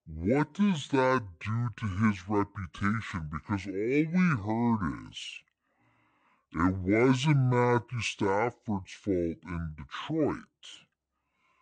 what does that do to his reputation? Because all we heard is it wasn't Matthew Stafford's fault in Detroit.